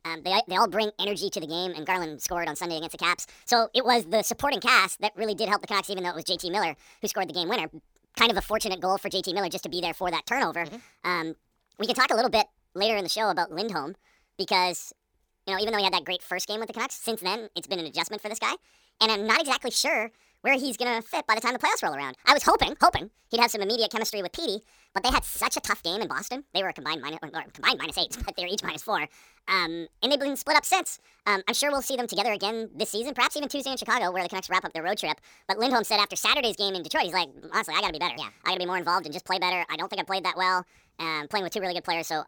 um, they they all bring energy to the game, and Garland scored on Sunday against the Caps. So it was the supporting cast that really did help the Canucks. Even though it was JT Miller who scored the game winner, kind of a fortunate goal for JT Miller just to be there for that turnover. Mm-hmm. Um, we can talk a little bit later in the show about Lindholm because. You know, even though he had that great first game with the Canucks, since then it's been an adjustment for this guy, and I'm not exactly sure where he's gonna fit by the time the playoffs roll around. I was hoping, hoping he'd have some immediate chemistry with Petey, but they had such a tough game in Boston. They were a combined minus or, or combined minus eight, but they were each minus four, um, and they've been split up since. Um, I'm sure we'll see them together again this season, perhaps even Tuesday in Chicago, where the Canucks wrap up their road trip. But Lindholm said after Saturday's game in Detroit, he's like, honestly, I got to be better. Yeah, I got to be more involved and just play better. I don't think I played that well, um, playing with two really good players. So I,